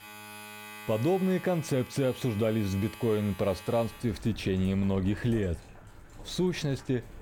Подобные концепции обсуждались в биткоин-пространстве в течение многих лет. В сущности,